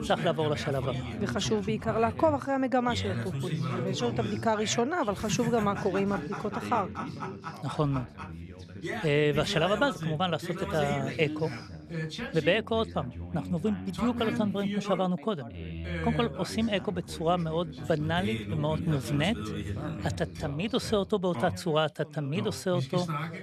צריך לעבור לשלב הבא. וחשוב בעיקר לעקוב אחרי המגמה של הטרופונים, זאת אומרת יש לנו את הבדיקה הראשונה, אבל חשוב גם מה קורה עם הבדיקות אחר כך. נכון מאוד. והשלב הבא זה כמובן לעשות את האקו, ובאקו עוד פעם, אנחנו עוברים בדיוק על אותם דברים כמו שעברנו קודם. קודם כל עושים אקו בצורה מאוד בנאלית ומאוד מובנית, אתה תמיד עושה אותו באותה צורה, אתה תמיד עושה אותו,